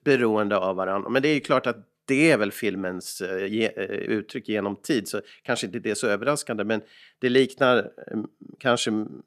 beroende av varandra. Men det är ju klart att det är väl filmens uh, uttryck genom tid. Så kanske inte det är så överraskande. Men det liknar um, kanske